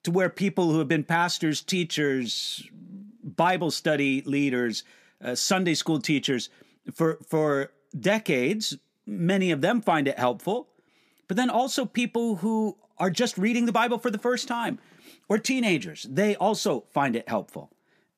to where people who have been pastors, teachers, Bible study leaders, uh, Sunday school teachers for for decades many of them find it helpful but then also people who are just reading the Bible for the first time or teenagers they also find it helpful